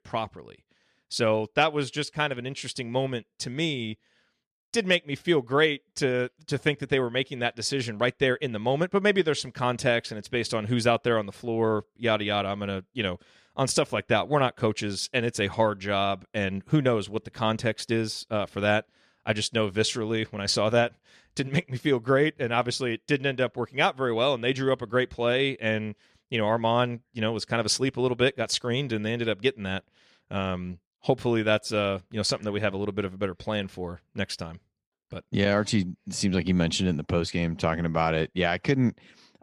properly. So that was just kind of an interesting moment to me. Did make me feel great to to think that they were making that decision right there in the moment, but maybe there's some context and it's based on who's out there on the floor, yada yada. I'm gonna, you know, on stuff like that. We're not coaches, and it's a hard job. And who knows what the context is uh, for that? I just know viscerally when I saw that, didn't make me feel great, and obviously it didn't end up working out very well. And they drew up a great play, and you know Armand, you know, was kind of asleep a little bit, got screened, and they ended up getting that. um Hopefully that's uh you know something that we have a little bit of a better plan for next time, but yeah Archie seems like he mentioned it in the postgame talking about it. Yeah, I couldn't